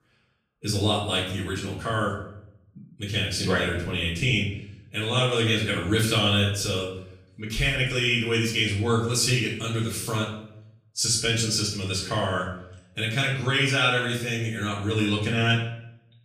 is a lot like the original car mechanic simulator right. in 2018. And a lot of other games have got a rift on it. So, mechanically, the way these games work, let's say you get under the front suspension system of this car and it kind of grays out everything that you're not really looking at.